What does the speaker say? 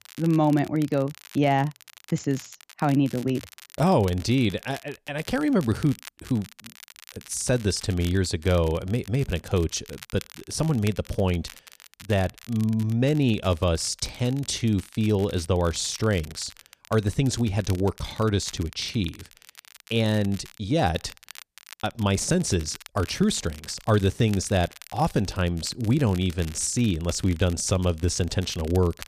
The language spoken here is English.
the moment where you go, yeah, this is. How I need to lead. Oh, indeed, I, and I can't remember who who said this to me years ago. It may, may have been a coach, but someone made the point that many of us tend to feel as though our strengths are the things we had to work hardest to achieve, and yet my senses our true strengths. Are the things that oftentimes we don't even see unless we've done some of this intentional work